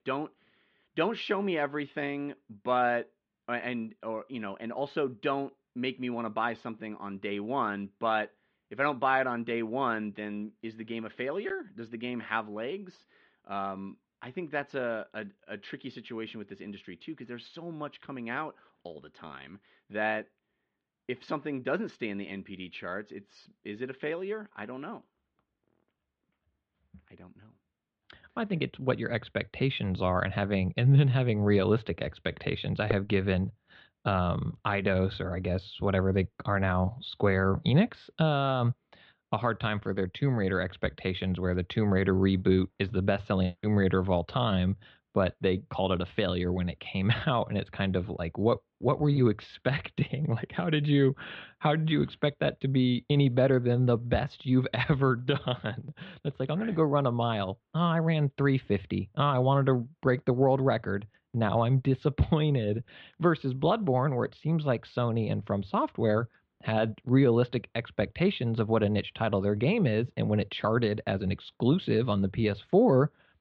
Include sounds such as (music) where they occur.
don't don't show me everything, but and or you know, and also don't make me want to buy something on day one. But if I don't buy it on day one, then is the game a failure? Does the game have legs? Um, I think that's a, a a tricky situation with this industry too, because there's so much coming out all the time that if something doesn't stay in the NPD charts, it's is it a failure? I don't know. I don't know. I think it's what your expectations are and having and then having realistic expectations. I have given um IDOS or I guess whatever they are now Square Enix um, a hard time for their Tomb Raider expectations where the Tomb Raider reboot is the best-selling Tomb Raider of all time. But they called it a failure when it came out, and it's kind of like, what what were you expecting? (laughs) like how did you how did you expect that to be any better than the best you've ever done? (laughs) it's like, I'm gonna go run a mile. Oh, I ran 350. Oh, I wanted to break the world record. Now I'm disappointed versus Bloodborne, where it seems like Sony and from Software had realistic expectations of what a niche title their game is and when it charted as an exclusive on the PS4,